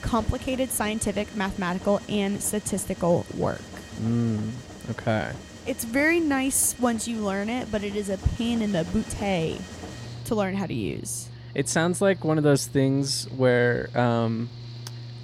complicated scientific, mathematical, and statistical work. Mm. Okay. It's very nice once you learn it, but it is a pain in the bootay. To learn how to use. It sounds like one of those things where um,